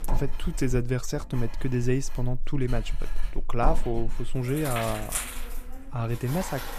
en fait, tous tes adversaires te mettent que des aces pendant tous les matchs, en fait. Donc là, il faut, faut songer à, à arrêter le massacre.